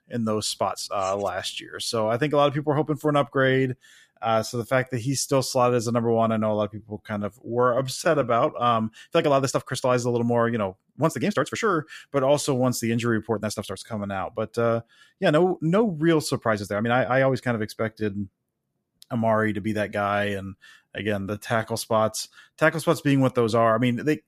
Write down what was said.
in those spots uh last year so i think a lot of people were hoping for an upgrade uh so the fact that he's still slotted as the number one i know a lot of people kind of were upset about um i feel like a lot of this stuff crystallized a little more you know once the game starts for sure but also once the injury report and that stuff starts coming out but uh yeah no no real surprises there i mean i i always kind of expected amari to be that guy and again the tackle spots tackle spots being what those are i mean they